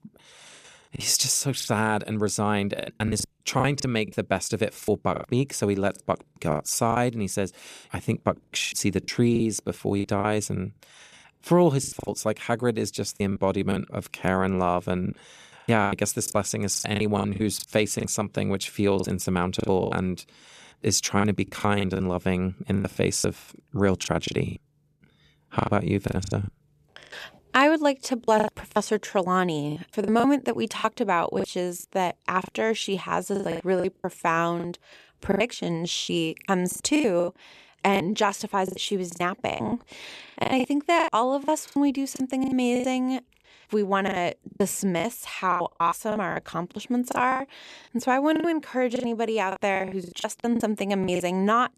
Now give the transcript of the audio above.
He's just so sad and resigned and, and is trying to make the best of it for Buckbeak. So he lets Buckbeak go outside and he says, I think Buckbeak should see the trees before he dies. And for all his faults, like Hagrid is just the embodiment of care and love. And yeah, I guess this blessing is for anyone who's facing something which feels insurmountable and is trying to be kind and loving in the face of real tragedy. How about you, Vanessa? I would like to bless Professor Trelawney for the moment that we talked about, which is that after she has this like really profound prediction, she comes to and justifies that she was napping. And I think that all of us when we do something amazing. We want to dismiss how awesome our accomplishments are. And so I want to encourage anybody out there who's just done something amazing not